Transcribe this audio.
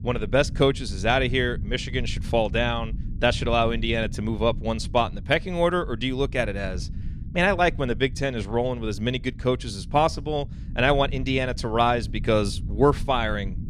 One of the best coaches is out of here. Michigan should fall down. That should allow Indiana to move up one spot in the pecking order, or do you look at it as. I mean, I like when the Big Ten is rolling with as many good coaches as possible, and I want Indiana to rise because we're firing